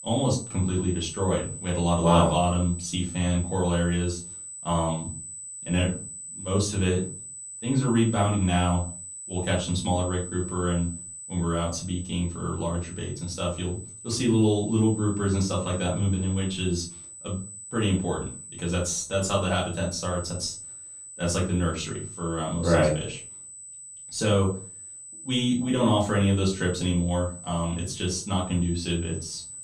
almost completely destroyed. We had a lot of wow. live bottom sea fan coral areas. Um, and it, most of it things are rebounding now we'll catch some smaller red grouper and when we're out speaking for larger baits and stuff you'll you'll see little little groupers and stuff like that moving in which is a pretty important because that's that's how the habitat starts that's that's like the nursery for uh, most right. of fish so we we don't offer any of those trips anymore um it's just not conducive it's